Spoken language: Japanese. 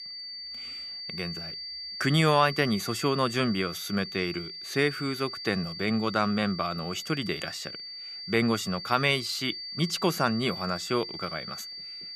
現在国を相手に訴訟の準備を進めている政府俗店の弁護団メンバーのお一人でいらっしゃる弁護士の亀石美智子さんにお話を伺います